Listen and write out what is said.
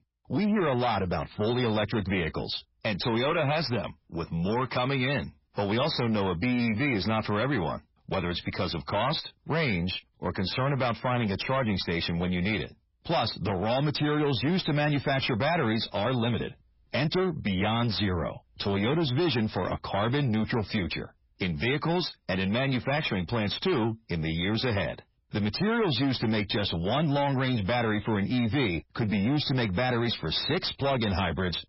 We hear a lot about fully electric vehicles, and Toyota has them, with more coming in. But we also know a BEV is not for everyone, whether it's because of cost, range, or concern about finding a charging station when you need it. Plus, the raw materials used to manufacture batteries are limited. Enter Beyond Zero Toyota's vision for a carbon neutral future. In vehicles and in manufacturing plants, too, in the years ahead. The materials used to make just one long range battery for an EV could be used to make batteries for six plug in hybrids